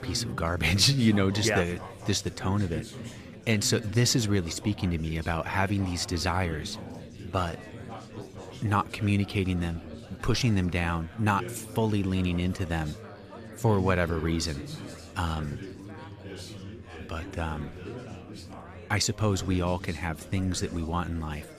piece of garbage, you know, just yeah. the, just the tone of it. And so this is really speaking to me about having these desires, but not communicating them, pushing them down, not fully leaning into them for whatever reason. Um, but, um, I suppose we all can have things that we want in life